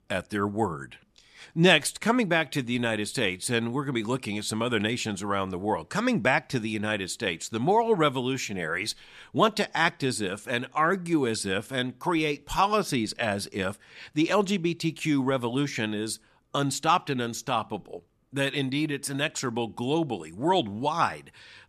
at their word next coming back to the united states and we're going to be looking at some other nations around the world coming back to the united states the moral revolutionaries want to act as if and argue as if and create policies as if the lgbtq revolution is unstopped and unstoppable. That indeed it's inexorable globally, worldwide.